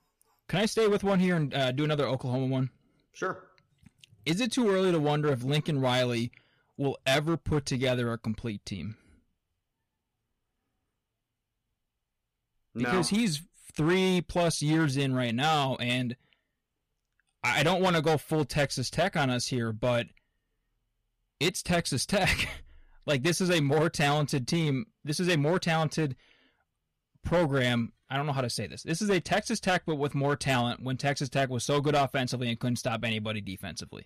can i stay with one here and uh, do another oklahoma one sure is it too early to wonder if lincoln riley will ever put together a complete team. Because no. he's three plus years in right now, and I don't want to go full Texas Tech on us here, but it's Texas Tech. like, this is a more talented team. This is a more talented program. I don't know how to say this. This is a Texas Tech, but with more talent when Texas Tech was so good offensively and couldn't stop anybody defensively.